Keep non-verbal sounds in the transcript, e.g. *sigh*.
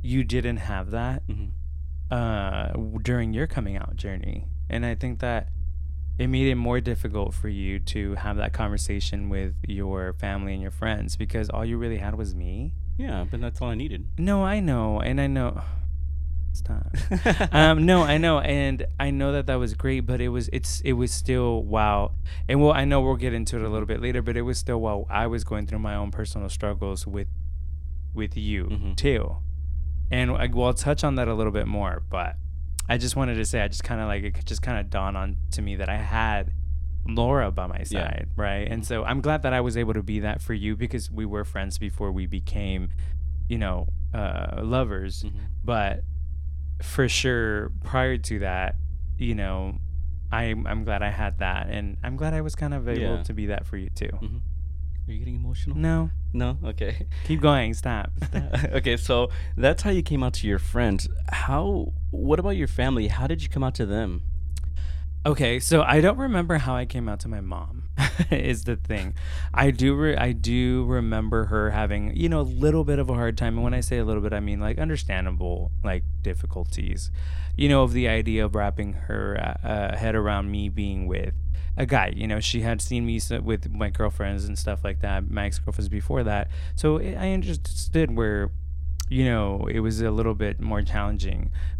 you didn't have that mm-hmm. uh, during your coming out journey, and I think that. It made it more difficult for you to have that conversation with your family and your friends because all you really had was me. Yeah, but that's all I needed. No, I know. And I know Stop. *laughs* um, no, I know. And I know that that was great, but it was it's it was still while and well, I know we'll get into it mm-hmm. a little bit later, but it was still while I was going through my own personal struggles with with you mm-hmm. too. And I will well, touch on that a little bit more, but I just wanted to say I just kind of like it just kind of dawned on to me that I had Laura by my side, yeah. right? Mm-hmm. And so I'm glad that I was able to be that for you because we were friends before we became, you know, uh, lovers. Mm-hmm. But for sure, prior to that, you know, I'm I'm glad I had that, and I'm glad I was kind of able yeah. to be that for you too. Mm-hmm. Are you getting emotional? No, no. Okay, *laughs* keep going. Stop. Stop. *laughs* *laughs* okay, so that's how you came out to your friend. How? What about your family? How did you come out to them? Okay, so I don't remember how I came out to my mom, *laughs* is the thing. I do, re- I do remember her having, you know, a little bit of a hard time. And when I say a little bit, I mean like understandable, like difficulties, you know, of the idea of wrapping her uh, head around me being with a guy. You know, she had seen me with my girlfriends and stuff like that. My ex-girlfriend was before that. So it- I understood where. You know, it was a little bit more challenging